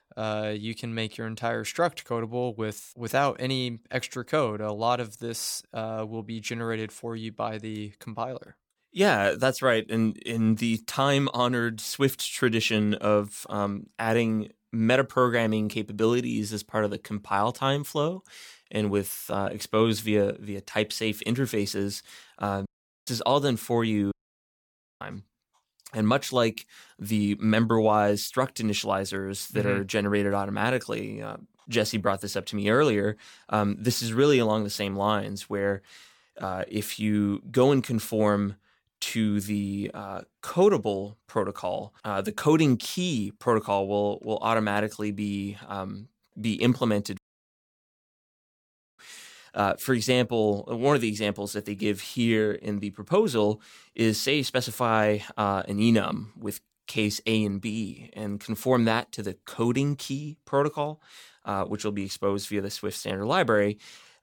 you can make your entire struct codable with, without any extra code. A lot of this uh, will be generated for you by the compiler. Yeah, that's right. And in the time honored Swift tradition of um, adding metaprogramming capabilities as part of the compile time flow, and with uh, exposed via, via type safe interfaces, um, is all done for you time. And much like the member wise struct initializers that mm-hmm. are generated automatically, uh, Jesse brought this up to me earlier. Um, this is really along the same lines where uh, if you go and conform to the uh, codable protocol, uh, the coding key protocol will, will automatically be um, be implemented for example one of the examples that they give here in the proposal is say specify uh, an enum with case a and b and conform that to the coding key protocol uh, which will be exposed via the swift standard library